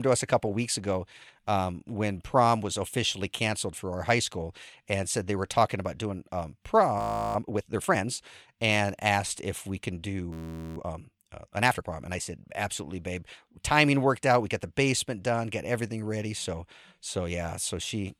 to us a couple weeks ago um when prom was officially canceled for our high school and said they were talking about doing um prom with their friends and asked if we can do um uh, an after prom, and I said, "Absolutely, babe." Timing worked out. We got the basement done, get everything ready. So, so yeah. So she,